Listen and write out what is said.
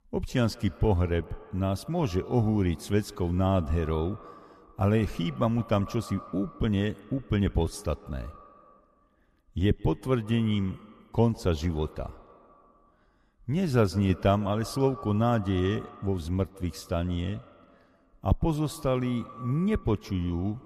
Občianský pohreb nás môže ohúriť svetskou nádherou, ale chýba mu tam čosi úplne, úplne podstatné. Je potvrdením konca života. Nezaznie tam ale slovko nádeje vo vzmrtvých stanie a pozostali nepočujú